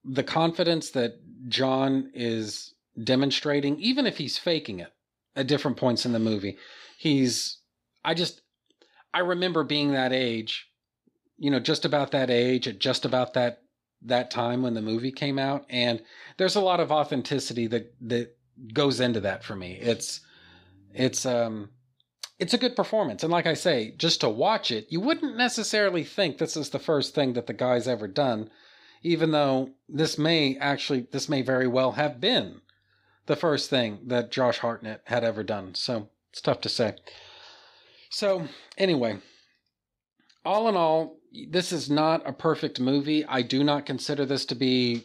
the confidence that John is demonstrating even if he's faking it at different points in the movie he's i just i remember being that age you know just about that age at just about that that time when the movie came out and there's a lot of authenticity that that goes into that for me it's it's um it's a good performance and like i say just to watch it you wouldn't necessarily think this is the first thing that the guy's ever done even though this may actually this may very well have been the first thing that josh hartnett had ever done so it's tough to say so anyway all in all this is not a perfect movie i do not consider this to be